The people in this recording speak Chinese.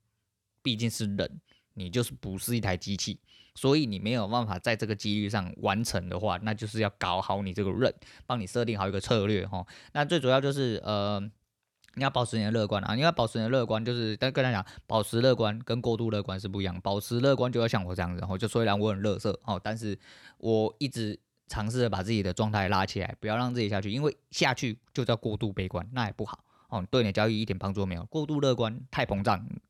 毕竟是人，你就是不是一台机器，所以你没有办法在这个几率上完成的话，那就是要搞好你这个人，帮你设定好一个策略哈。那最主要就是呃。你要保持你的乐观啊！你要保持你的乐观，就是跟跟他讲，保持乐观跟过度乐观是不一样。保持乐观就要像我这样子，然后就虽然我很乐色哦，但是我一直尝试着把自己的状态拉起来，不要让自己下去，因为下去就叫过度悲观，那也不好哦。对你交易一点帮助都没有。过度乐观太膨胀